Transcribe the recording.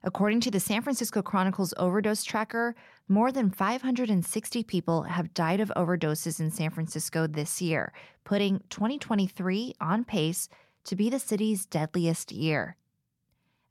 According to the San Francisco Chronicle's overdose tracker, more than 560 people have died of overdoses in San Francisco this year, putting 2023 on pace to be the city's deadliest year.